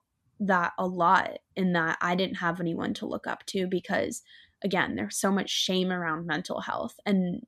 that a lot, in that I didn't have anyone to look up to because, again, there's so much shame around mental health and